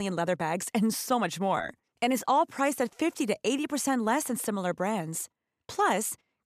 leather bags, and so much more. And is all priced at 50 to 80% less than similar brands. Plus,